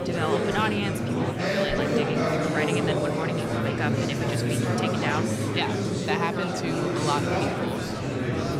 develop an audience people would be really like digging what you were writing and then one morning you could wake up and it would just be taken down yeah that happened to a lot of people